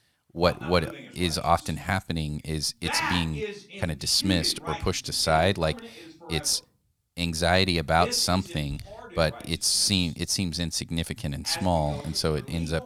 what what is often happening is it's being kind of dismissed or pushed aside. Like it's anxiety about something but it, seem, it seems insignificant and small and so it ends up